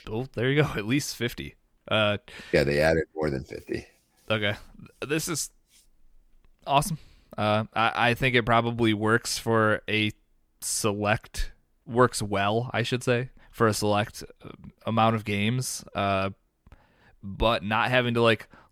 Oh, well, there you go, at least fifty. Uh, yeah, they added more than fifty. Okay, this is awesome. Uh, I, I think it probably works for a select works well i should say for a select amount of games uh, but not having to like